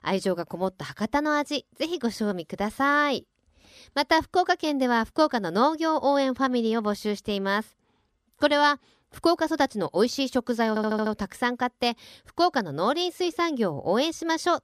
愛情がこもった博多の味ぜひご賞味くださいまた福岡県では福岡の農業応援ファミリーを募集していますこれは、福岡育ちの美味しい食材をたくさん買って福岡の農林水産業を応援しましょう